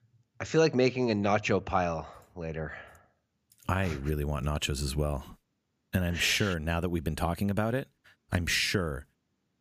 I feel like making a nacho pile later. I really want nachos as well. And I'm sure now that we've been talking about it, I'm sure